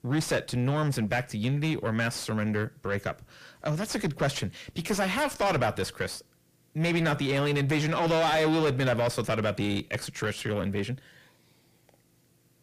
reset to norms and back to unity or mass surrender breakup oh that's a good question because i have thought about this chris maybe not the alien invasion although i will admit i've also thought about the extraterrestrial invasion